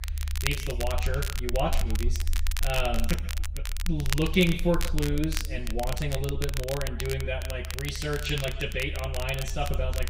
leaves the watcher you watch movies um, looking for clues and wanting a little bit more and doing that like research and like debate online and stuff about